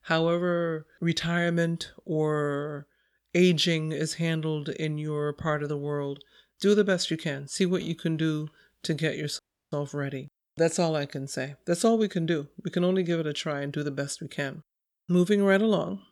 however retirement or aging is handled in your part of the world, do the best you can. See what you can do to get yourself ready. That's all I can say. That's all we can do. We can only give it a try and do the best we can. Moving right along,